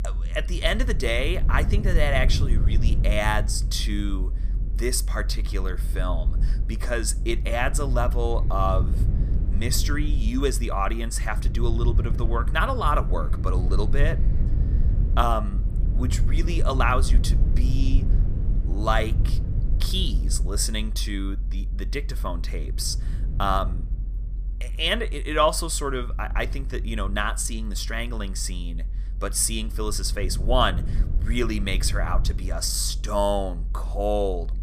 At the end of the day, I think that that actually really adds to this particular film because it adds a level of mystery. You, as the audience, have to do a little bit of the work—not a lot of work, but a little bit—which um, really allows you to be like Keys, listening to the the dictaphone tapes. Um, and it, it also sort of—I I think that you know—not seeing the strangling scene. But seeing Phyllis's face, one really makes her out to be a stone cold,